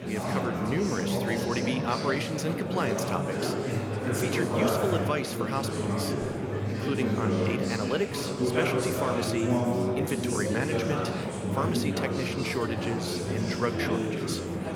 We have covered numerous 340B operations and compliance topics and featured useful advice for hospitals, including on data analytics, specialty pharmacy, inventory management, pharmacy technician shortages, and drug shortages.